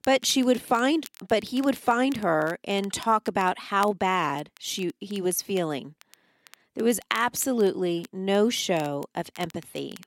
but she would find but he would find her and talk about how bad she he was feeling. There was absolutely no show of empathy